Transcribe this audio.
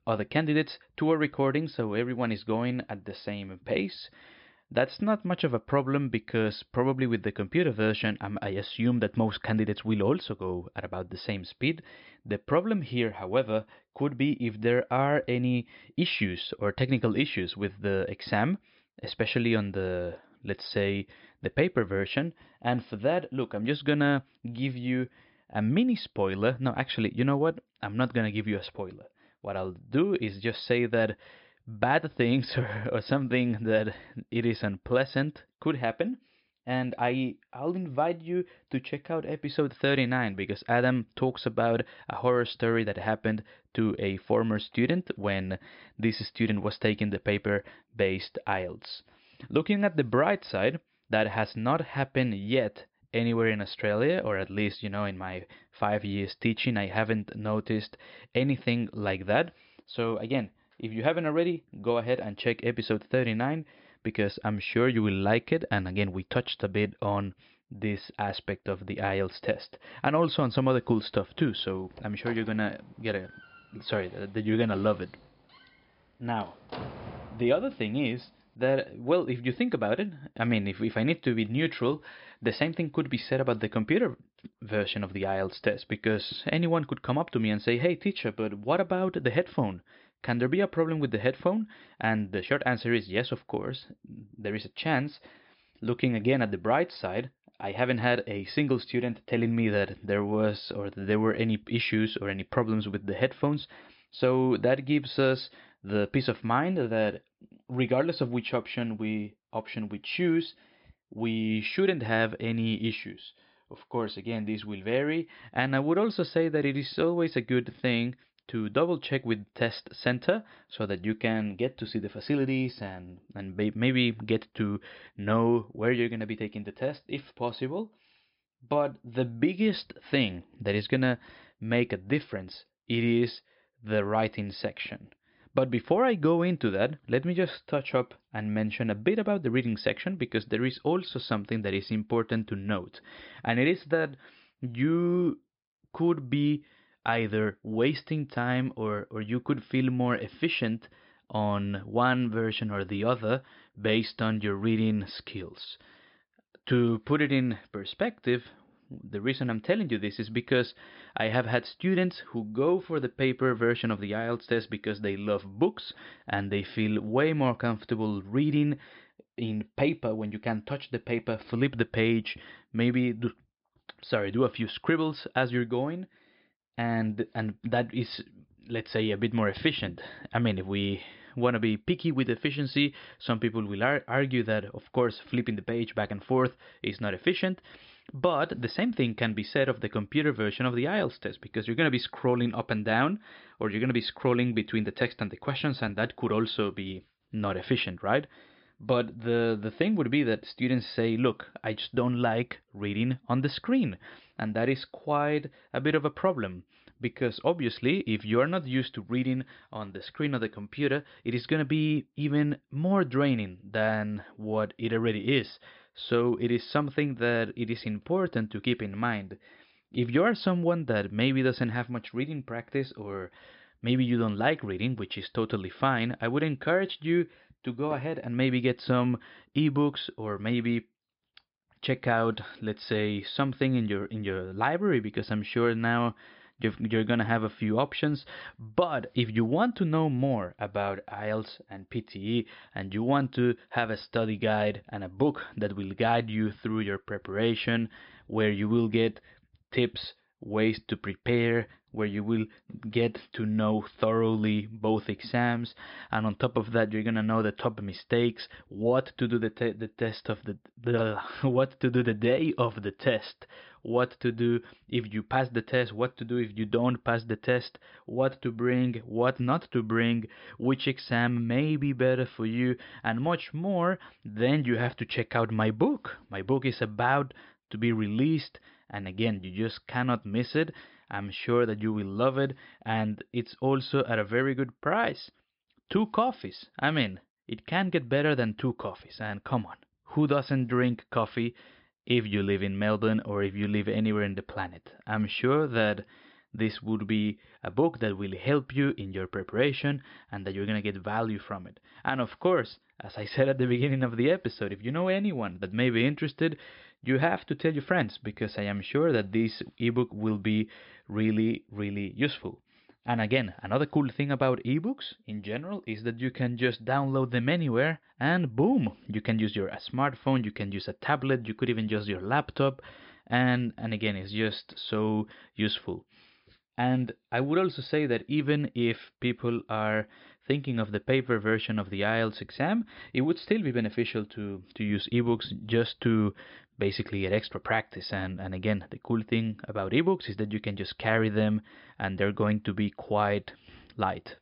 other candidates to a recording, so everyone is going at the same pace. That's not much of a problem, because probably with the computer version, um, I assume that most candidates will also go at about the same speed. The problem here, however, could be if there are any issues or technical issues with the exam especially on the let's say the paper version and for that look I'm just going to give you a mini spoiler no actually you know what I'm not going to give you a spoiler what I'll do is just say that bad things or, or something that it is unpleasant could happen And I'll invite you to check out episode 39 because Adam talks about a horror story that happened to a former student when this student was taking the paper based IELTS. Looking at the bright side, that has not happened yet anywhere in Australia, or at least, you know, in my five years teaching, I haven't noticed anything like that. So, again, if you haven't already, go ahead and check episode 39 because I'm sure you will like it. And again, we touched a bit on this aspect of the IELTS test and also on some other cool stuff too. So I'm sure you're going to get a. Sorry, that you're going to love it. Now, the other thing is. That, well, if you think about it, I mean, if, if I need to be neutral, the same thing could be said about the computer version of the IELTS test, because anyone could come up to me and say, hey, teacher, but what about the headphone? Can there be a problem with the headphone? And the short answer is yes, of course. There is a chance. Looking again at the bright side, I haven't had a single student telling me that there was or that there were any issues or any problems with the headphones. So that gives us the peace of mind that regardless of which option we option we choose, we shouldn't have any issues. Of course again this will vary and I would also say that it is always a good thing to double check with test center so that you can get to see the facilities and, and maybe get to know where you're going to be taking the test if possible. But the biggest thing that is gonna make a difference it is the writing section. But before I go into that, let me just touch up and mention a bit about the reading section because there is also something that is important to note. And it is that you could be either wasting time or, or you could feel more efficient on one version or the other based on your reading skills. To put it in perspective, the reason i'm telling you this is because i have had students who go for the paper version of the ielts test because they love books and they feel way more comfortable reading in paper when you can touch the paper flip the page maybe do, sorry do a few scribbles as you're going and, and that is, let's say, a bit more efficient. I mean, if we want to be picky with efficiency, some people will ar- argue that, of course, flipping the page back and forth is not efficient. But the same thing can be said of the computer version of the IELTS test, because you're going to be scrolling up and down, or you're going to be scrolling between the text and the questions, and that could also be not efficient, right? But the, the thing would be that students say, look, I just don't like reading on the screen and that is quite a bit of a problem because obviously if you're not used to reading on the screen of the computer, it is going to be even more draining than what it already is. So it is something that it is important to keep in mind. If you're someone that maybe doesn't have much reading practice or maybe you don't like reading, which is totally fine, I would encourage you to go ahead and maybe get some ebooks or maybe check out let's say something in your in your library because I'm sure now you you're going to have a few options but if you want to know more about IELTS and PTE and you want to have a study guide and a book that will guide you through your preparation where you will get tips ways to prepare where you will get to know thoroughly both exams and on top of that you're going to know the top mistakes what to do the, te- the test of the, the what to do the day of the test what to do if you pass the test what to do if you don't pass the test what to bring what not to bring which exam may be better for you and much more then you have to check out my book my book is about to be released and again you just cannot miss it I'm sure that you will love it and it's also at a very good price. Two coffees. I mean, it can't get better than two coffees and come on. Who doesn't drink coffee if you live in Melbourne or if you live anywhere in the planet? I'm sure that this would be a book that will help you in your preparation and that you're going to get value from it. and of course, as i said at the beginning of the episode, if you know anyone that may be interested, you have to tell your friends because i am sure that this ebook will be really, really useful. and again, another cool thing about ebooks in general is that you can just download them anywhere and boom, you can use your a smartphone, you can use a tablet, you could even use your laptop. and, and again, it's just so useful. And I would also say that even if people are thinking of the paper version of the IELTS exam, it would still be beneficial to, to use eBooks just to basically get extra practice. And and again, the cool thing about ebooks is that you can just carry them and they're going to be quite light.